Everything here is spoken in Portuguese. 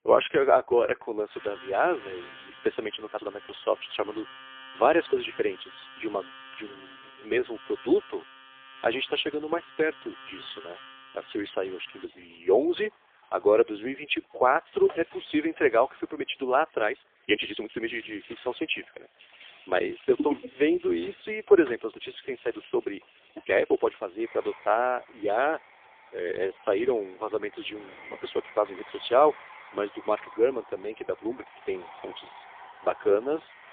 eu acho que agora com o lance das IAs, né, e especialmente no caso da Microsoft, chamando várias coisas diferentes de, uma, de um mesmo produto, a gente está chegando mais perto disso, né? A Siri saiu acho que em 2011, agora em 2024 é possível entregar o que foi prometido lá atrás, e antes disso em muitos filmes de, de ficção científica, né? mas eu estou vendo isso e por exemplo as notícias que têm saído sobre o que a Apple pode fazer para adotar IA é, saíram vazamentos de um, uma pessoa que faz em rede social mas do Mark Gurman também que é da Bloomberg que tem fontes bacanas